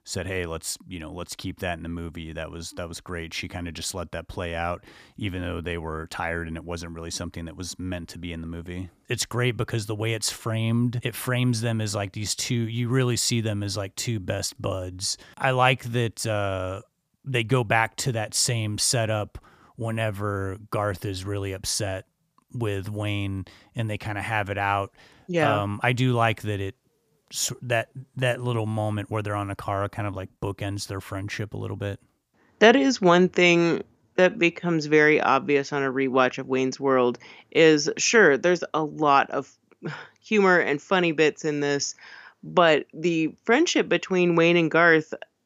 said hey let's you know let's keep that in the movie that was that was great she kind of just let that play out even though they were tired and it wasn't really something that was meant to be in the movie it's great because the way it's framed it frames them as like these two you really see them as like two best buds i like that uh they go back to that same setup whenever garth is really upset with wayne and they kind of have it out yeah. um i do like that it so that that little moment where they're on a the car kind of like bookends their friendship a little bit that is one thing that becomes very obvious on a rewatch of Wayne's World is sure there's a lot of humor and funny bits in this but the friendship between Wayne and Garth